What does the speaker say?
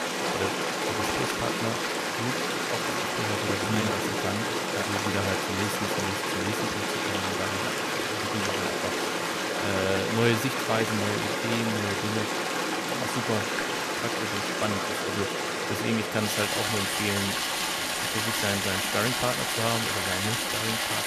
oder der Gesprächspartner gut auf das Gespräch auch wiederum mhm. einlassen kann, um ja. so wieder halt zum nächsten zum nächsten zum nächsten Punkt zu kommen und dadurch ja. entwickeln sich halt einfach äh, neue Sichtweisen, neue Ideen, neue Dinge. Was super praktisch und spannend ist. Also deswegen, ich kann es halt auch nur empfehlen, so für sich sein, seinen, seinen sparring zu haben oder seine